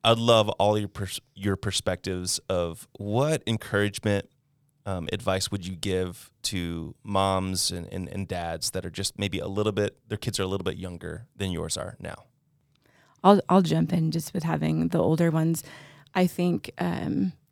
I'd love all your pers- your perspectives of what encouragement um, advice would you give to moms and, and, and dads that are just maybe a little bit their kids are a little bit younger than yours are now I'll, I'll jump in just with having the older ones. I think, um,